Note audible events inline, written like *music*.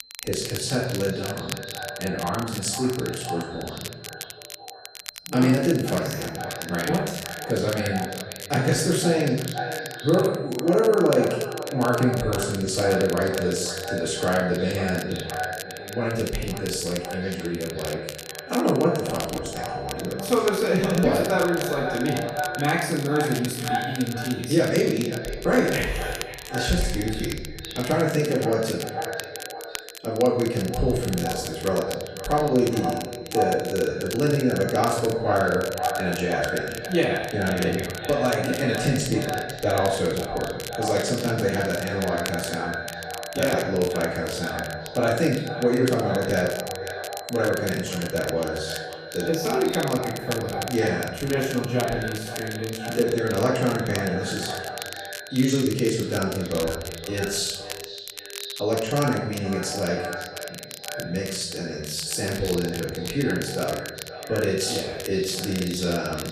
his cassette lived on and arms and sleepers was born. What I mean, that didn't fucking happen, right? What? Because, I mean, I guess they're saying whoever, whatever like marketing person decided to write this to describe the band wanted to paint this like imagery of like i don't know what the fuck he was thinking when he wrote this. so there's a here's but, what that reads like to me max and mirza used to be emts yeah maybe right *laughs* it's just goofy i'm trying to think of what to of what we can pull from this that's relevant probably the the the, the blending of a gospel choir and a jazz band yeah you know what i mean there you go. but like yeah. in a tin speaker that also is important because like sometimes they have that analog kind of sound that yeah. like lo-fi kind of sound but I think what you were talking about with that whatever kind of instrument that was that it sounded kinda of like a Kodo. Yeah. Traditional Japanese stringed instrument. They're, they're an electronic band, and this is usually the case with down tempo. It's electronic, meaning it's like mixed and it's sampled into a computer and stuff. But it's yeah. it's these um,